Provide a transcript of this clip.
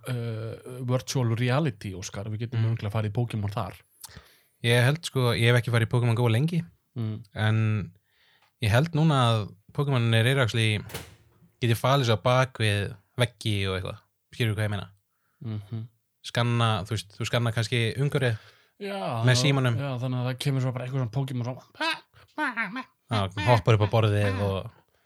virtual reality, óskar við getum umhengilega að fara í Pokémon þar Ég held sko, ég hef ekki farið í Pokémon góða lengi en ég held núna að Pokémon er eirragsli, getur falið svo bak við veggi og eitthvað skilur þú hvað ég meina skanna, þú veist, þú skanna kannski ungarið með símanum Já, þannig að það kemur svo bara eitthvað svona Pokémon það hoppar upp á borði og